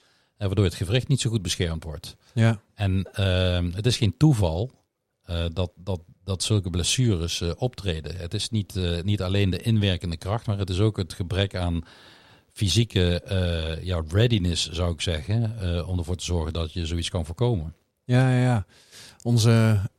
En waardoor het gewricht niet zo goed beschermd wordt. Ja. En uh, het is geen toeval uh, dat, dat, dat zulke blessures uh, optreden. Het is niet, uh, niet alleen de inwerkende kracht... maar het is ook het gebrek aan fysieke uh, ja, readiness, zou ik zeggen... Uh, om ervoor te zorgen dat je zoiets kan voorkomen. Ja, ja, ja. Onze